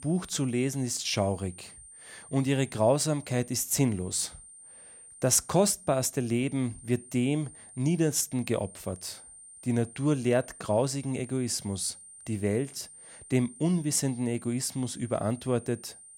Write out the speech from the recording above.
Buch zu lesen ist schaurig und ihre Grausamkeit ist sinnlos. Das kostbarste Leben wird dem Niedersten geopfert. Die Natur lehrt grausigen Egoismus. Die Welt, dem unwissenden Egoismus überantwortet,